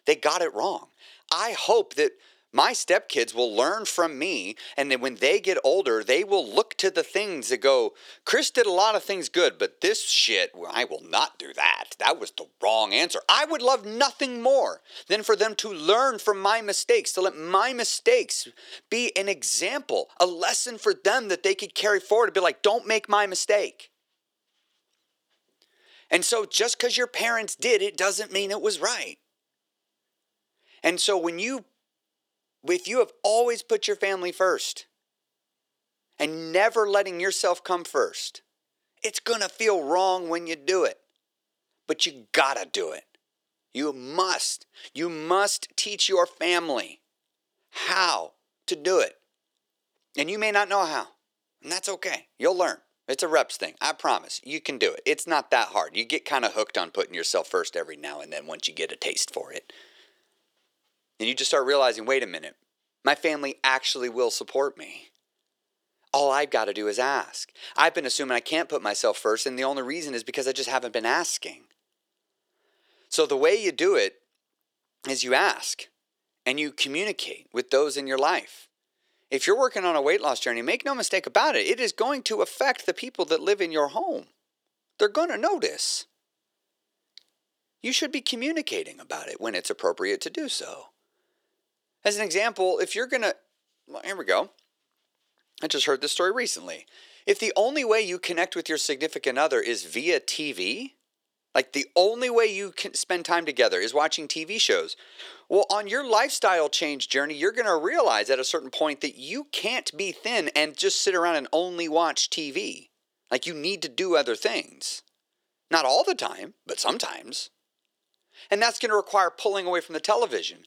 They got it wrong. I hope that. My stepkids will learn from me. And then when they get older, they will look to the things that go, Chris did a lot of things good, but this shit, I will not do that. That was the wrong answer. I would love nothing more than for them to learn from my mistakes, to let my mistakes be an example, a lesson for them that they could carry forward to be like, don't make my mistake. And so just because your parents did, it doesn't mean it was right. And so when you if you have always put your family first and never letting yourself come first, it's gonna feel wrong when you do it. But you gotta do it. You must. You must teach your family how to do it. And you may not know how, and that's okay. You'll learn. It's a reps thing. I promise. You can do it. It's not that hard. You get kind of hooked on putting yourself first every now and then once you get a taste for it. And you just start realizing, wait a minute, my family actually will support me. All I've got to do is ask. I've been assuming I can't put myself first. And the only reason is because I just haven't been asking. So the way you do it is you ask and you communicate with those in your life. If you're working on a weight loss journey, make no mistake about it, it is going to affect the people that live in your home. They're going to notice. You should be communicating about it when it's appropriate to do so. As an example, if you're gonna, well, here we go. I just heard this story recently. If the only way you connect with your significant other is via TV, like the only way you can spend time together is watching TV shows, well, on your lifestyle change journey, you're gonna realize at a certain point that you can't be thin and just sit around and only watch TV. Like you need to do other things. Not all the time, but sometimes. And that's gonna require pulling away from the television.